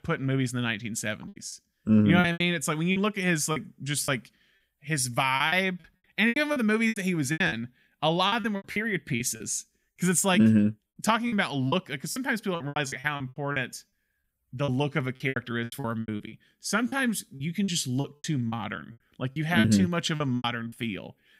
put in movies in the 1970s, mm-hmm. you know what I mean? It's like when you look at his like just like his vibe, and even with the movies that he was in, a lot of them were period pieces because it's like mm-hmm. talking about look because sometimes people don't realize like how important. The look of a character is for a movie. Sometimes you can just look too modern. Like you have Mm -hmm. too much of a modern feel.